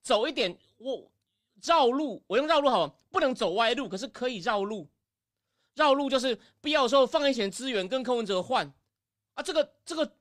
走一点，我绕路，我用绕路好了，不能走歪路，可是可以绕路。绕路就是必要的时候放一些资源跟柯文哲换啊。这个这个